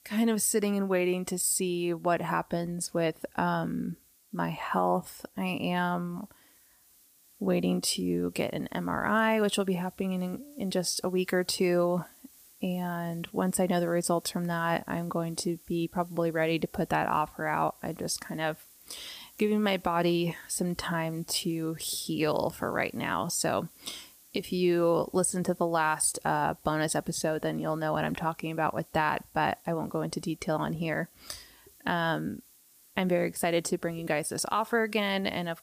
kind of sitting and waiting to see what happens with um, my health. I am waiting to get an MRI, which will be happening in, in just a week or two. And once I know the results from that, I'm going to be probably ready to put that offer out. I just kind of Giving my body some time to heal for right now. So, if you listen to the last uh, bonus episode, then you'll know what I'm talking about with that, but I won't go into detail on here. Um, I'm very excited to bring you guys this offer again. And of